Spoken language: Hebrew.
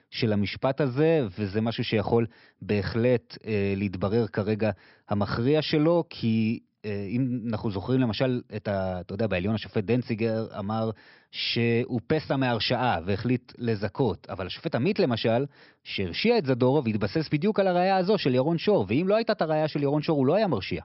של המשפט הזה וזה משהו שיכול בהחלט אה, להתברר כרגע המכריע שלו כי אם אנחנו זוכרים למשל את ה... אתה יודע, בעליון השופט דנציגר אמר שהוא פסע מהרשעה והחליט לזכות, אבל השופט עמית למשל, שהרשיע את זדורו והתבסס בדיוק על הראייה הזו של ירון שור, ואם לא הייתה את הראייה של ירון שור הוא לא היה מרשיע.